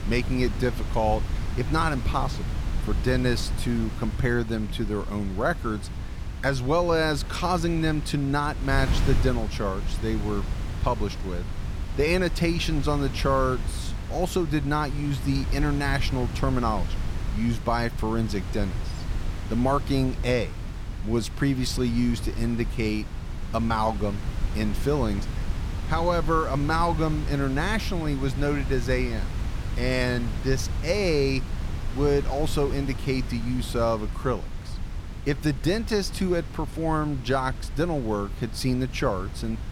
Making it difficult, if not impossible, for dentists to compare them to their own records, as well as causing them to not match the dental charts they were published with. The annotations on the charts also did not use the international terminology used by forensic dentists. The marking A was previously used to indicate amalgam in fillings. However, amalgam internationally was noted as AM. And this A would also indicate the use of acrylics. If the dentist who had performed Jock's dental work had seen the charts and